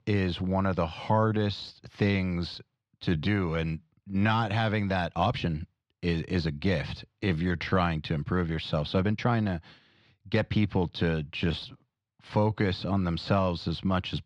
is one of the hardest things. To do and not having that option is is a gift if you're trying to improve yourself. So I've been trying to get people to just focus on themselves as much as